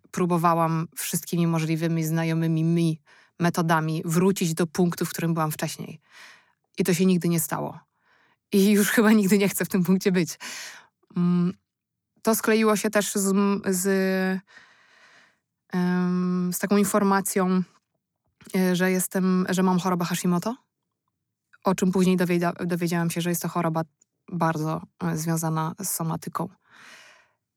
próbowałam wszystkimi możliwymi, znajomymi mi metodami wrócić do punktu, w którym byłam wcześniej. I to się nigdy nie stało. I już chyba nigdy nie chcę w tym punkcie być. To skleiło się też z, z, z taką informacją, że, jestem, że mam chorobę Hashimoto, o czym później dowiedziałam się, że jest to choroba bardzo związana z somatyką.